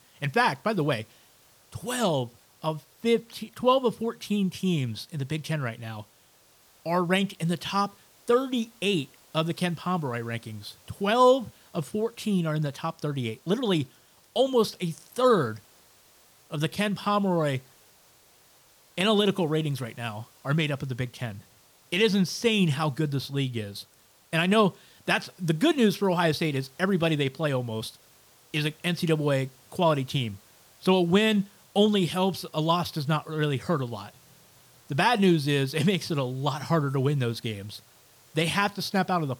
In fact, by the way, 12 of, 15, 12 of 14 teams in the Big Ten right now are ranked in the top... 38 of the ken pomeroy rankings 12 of 14 are in the top 38 literally almost a third of the ken pomeroy analytical ratings right now are made up of the big 10 it is insane how good this league is and i know that's the good news for ohio state is everybody they play almost is an ncaa quality team so a win only helps a loss does not really hurt a lot the bad news is it makes it a lot harder to win those games they have to snap out of the